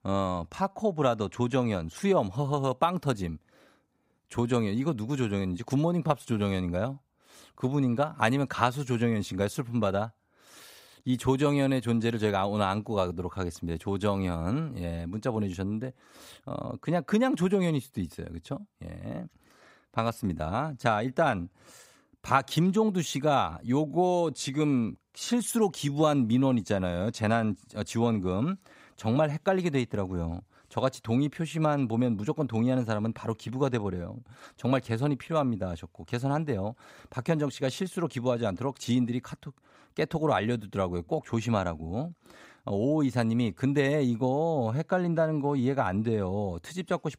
파코브라더 조정현, 수염, 허허허, 빵터짐, 조정현, 이거 누구 조정현인지, 굿모닝 팝스 조정현인가요? 그분인가? 아니면 가수 조정현 씨인가요? 슬픈 바다? 이 조정현의 존재를 제가 오늘 안고 가도록 하겠습니다. 조정현. 예, 문자 보내 주셨는데 어, 그냥 그냥 조정현일 수도 있어요. 그렇죠? 예. 반갑습니다. 자, 일단 박김종두 씨가 요거 지금 실수로 기부한 민원 있잖아요. 재난 지원금. 정말 헷갈리게 돼 있더라고요. 저같이 동의 표시만 보면 무조건 동의하는 사람은 바로 기부가 돼 버려요. 정말 개선이 필요합니다. 하셨고. 개선한대요. 박현정 씨가 실수로 기부하지 않도록 지인들이 카톡 깨톡으로 알려주더라고요 꼭 조심하라고 오 이사님이 근데 이거 헷갈린다는 거 이해가 안 돼요 트집 잡고